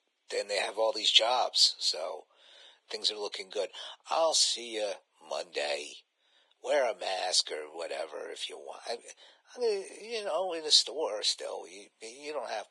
they have all these jobs, so things are looking good i'll see you monday wear a mask or whatever if you want i mean, you know in a store still you you don't